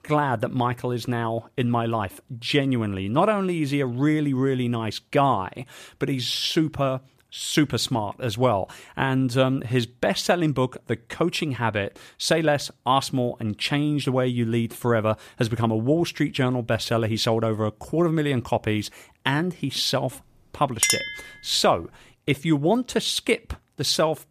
glad that michael is now in my life genuinely not only is he a really really nice guy but he's super Super smart as well. And um, his best selling book, The Coaching Habit, Say Less, Ask More, and Change the Way You Lead Forever has become a Wall Street Journal bestseller. He sold over a quarter of a million copies and he self published it. So if you want to skip the